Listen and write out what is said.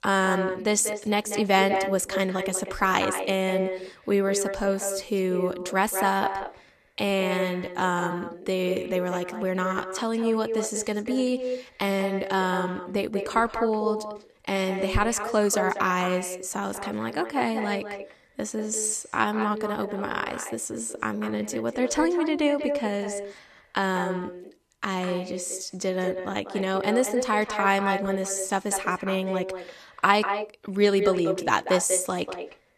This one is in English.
um, this next event was kind of like a surprise and we were supposed to dress up and um, they they were like we're not telling you what this is going to be and um they we carpooled and they had us close our eyes. So I was kind of like, "Okay, like this is I'm not going to open my eyes. This is I'm going to do what they're telling me to do because um I just didn't like, you know. And this entire time, like when this stuff is happening, like I really believed that this, like,